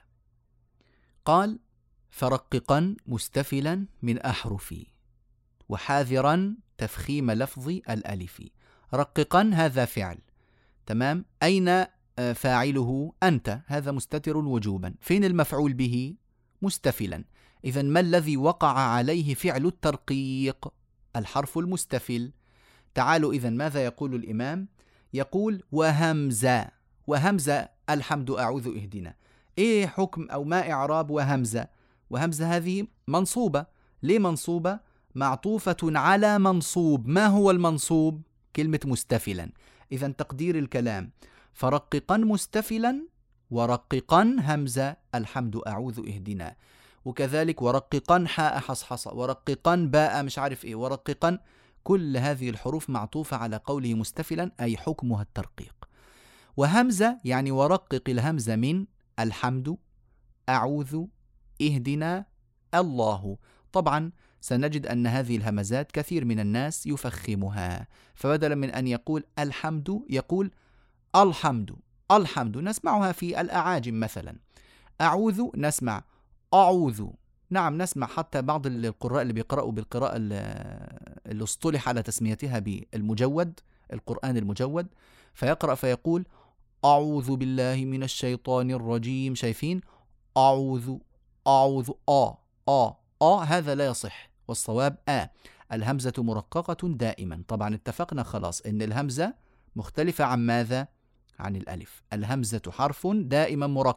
قال فرققا مستفلا من أحرفي وحاذرا تفخيم لفظي الألف رققا هذا فعل تمام أين فاعله أنت هذا مستتر وجوبا، فين المفعول به؟ مستفلا، إذا ما الذي وقع عليه فعل الترقيق؟ الحرف المستفل. تعالوا إذا ماذا يقول الإمام؟ يقول وهمزة وهمزة الحمد أعوذ اهدنا. إيه حكم أو ما إعراب وهمزة؟ وهمزة هذه منصوبة. ليه منصوبة؟ معطوفة على منصوب، ما هو المنصوب؟ كلمة مستفلا. إذا تقدير الكلام فرققا مستفلا ورققا همزة الحمد أعوذ إهدنا وكذلك ورققا حاء حصحصة ورققا باء مش عارف إيه ورققا كل هذه الحروف معطوفة على قوله مستفلا أي حكمها الترقيق وهمزة يعني ورقق الهمزة من الحمد أعوذ إهدنا الله طبعا سنجد أن هذه الهمزات كثير من الناس يفخمها فبدلا من أن يقول الحمد يقول الحمد الحمد نسمعها في الأعاجم مثلا أعوذ نسمع أعوذ نعم نسمع حتى بعض القراء اللي بيقرأوا بالقراءة اللي اصطلح على تسميتها بالمجود القرآن المجود فيقرأ فيقول أعوذ بالله من الشيطان الرجيم شايفين أعوذ أعوذ آ آه. آ آه. آ آه. هذا لا يصح والصواب آ آه. الهمزة مرققة دائما طبعا اتفقنا خلاص إن الهمزة مختلفة عن ماذا عن الألف، الهمزة حرف دائما